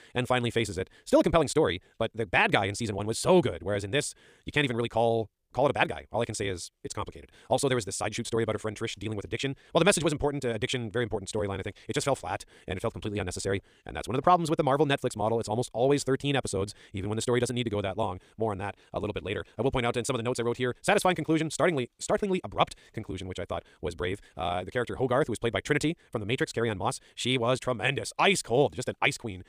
and finally faces it. Still a compelling story, but the bad guy in season one was so good, whereas in this, you can't even really call. Call it a bad guy. All I can say is it's complicated. Also, there was this side shoot story about her friend Trish dealing with addiction. While the message was important, uh, addiction, very important storyline, I think, it just fell flat and it felt completely unnecessary. And that's one of the problems with the Marvel Netflix model. It's almost always 13 episodes, even when the story doesn't need to go that long. More on that a little bit later. I will point out in some of the notes I wrote here. Satisfying conclusion, startlingly, startlingly abrupt conclusion, which I thought was brave. Uh, the character Hogarth, who was played by Trinity from The Matrix, Carrie on Moss. She was tremendous, ice cold, just an ice queen